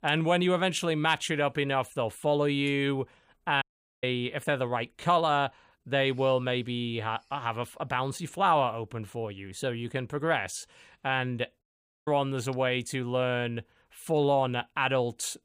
And when you eventually match it up enough, they'll follow you. And they, if they're the right color, they will maybe ha- have a, a bouncy flower open for you, so you can progress. And later on, there's a way to learn full-on adult